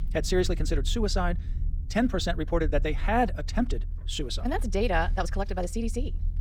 had seriously considered suicide. 10% reported that they had attempted suicide. And that's data that was collected by the CDC.